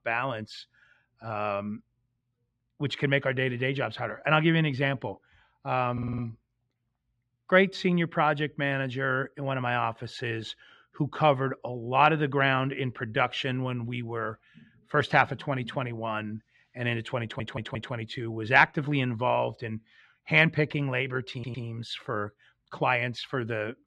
balance, um, which can make our day to day jobs harder. And I'll give you an example. Um, great senior project manager in one of my offices who covered a lot of the ground in production when we were first half of 2021 and into 2022 was actively involved in handpicking labor teams for clients for the